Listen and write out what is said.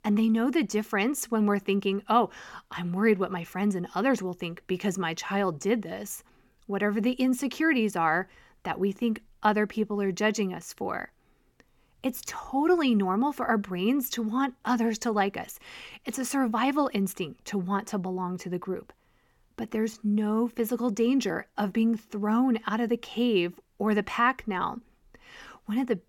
And they know the difference when we're thinking, oh, I'm worried what my friends and others will think because my child did this, whatever the insecurities are that we think other people are judging us for. It's totally normal for our brains to want others to like us, it's a survival instinct to want to belong to the group. But there's no physical danger of being thrown out of the cave or the pack now. One of the